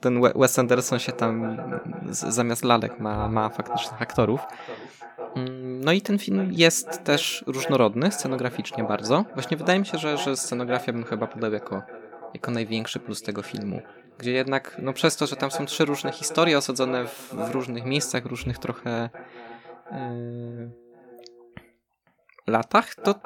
ten Wes Anderson się tam z, zamiast lalek ma, ma faktycznych aktorów. No, i ten film jest też różnorodny scenograficznie bardzo. Właśnie wydaje mi się, że, że scenografia bym chyba podał jako, jako największy plus tego filmu. Gdzie jednak, no, przez to, że tam są trzy różne historie osadzone w, w różnych miejscach, w różnych trochę yy, latach, to